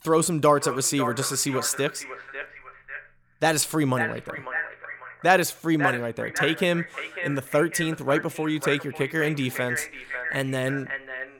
throw some darts at receiver just to see what sticks. That is free money right there. That is free money right there. Take him in the thirteenth, right before you take your kicker in defense, and then